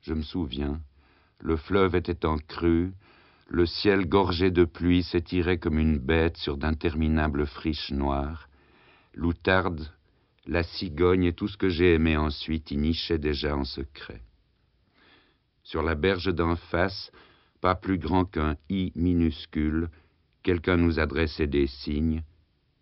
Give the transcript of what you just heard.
Je me souviens, le fleuve était en crue, le ciel gorgé de pluie s'étirait comme une bête sur d'interminables friches noires, loutarde. La cigogne et tout ce que j'ai aimé ensuite y nichaient déjà en secret. Sur la berge d'en face, pas plus grand qu'un I minuscule, quelqu'un nous adressait des signes.